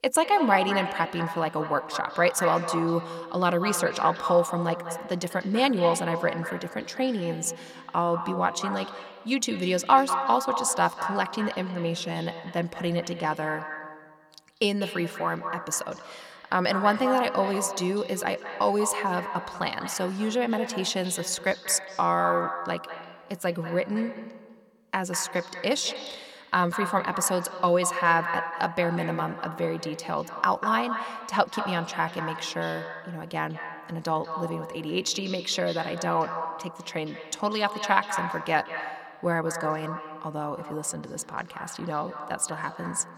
it's like i'm writing and prepping for like a workshop right so i'll do a lot of research i'll pull from like the different manuals that i've written for different trainings i'll be watching like youtube videos are all sorts of stuff collecting the information then putting it together in the freeform episode um, and one thing that i always do is i always have a plan so usually my meditations the scripts are like it's like written as a script-ish um, freeform episodes always have, at a bare minimum, a very detailed outline to help keep me on track and make sure, you know, again, an adult living with ADHD, make sure that I don't take the train totally off the tracks and forget where I was going. Although, if you listen to this podcast, you know that still happens